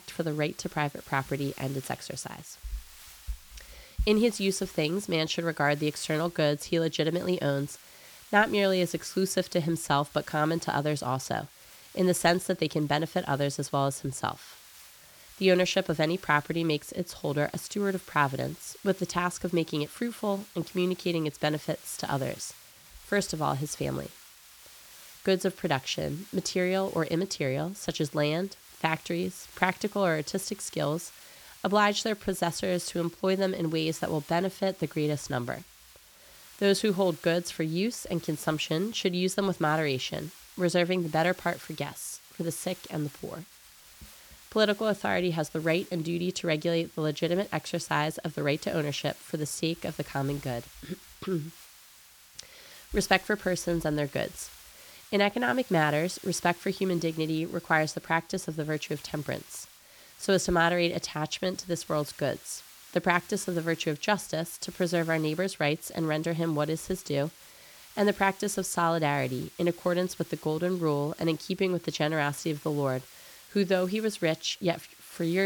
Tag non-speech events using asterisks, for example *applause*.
for the right to private property and its exercise. In his use of things, man should regard the external goods he legitimately owns. Not merely as exclusive to himself but common to others also, in the sense that they can benefit others as well as himself. The ownership of any property makes its holder a steward of providence with the task of making it fruitful and communicating its benefits to others, first of all, his family. Goods of production, material or immaterial, such as land, factories, practical or artistic skills, oblige their possessors to employ them in ways that will benefit the greatest number. Those who hold goods for use and consumption should use them with moderation, reserving the better part for guests, for the sick and the poor. Political authority has the right and duty to regulate the legitimate exercise of the right to ownership for the sake of the common good. *coughs* respect for persons and their goods. In economic matters, respect for human dignity requires the practice of the virtue of temperance, so as to moderate attachment to this world's goods. The practice of the virtue of justice to preserve our neighbor's rights and render him what is his due, and the practice of solidarity in accordance with the golden rule and in keeping with the generosity of the Lord, who though he was rich, yet for